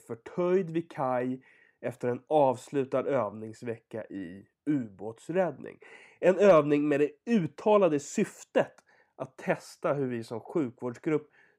förtöjd vid kaj efter en avslutad övningsvecka i ubåtsräddning. En övning med det uttalade syftet att testa hur vi som sjukvårdsgrupp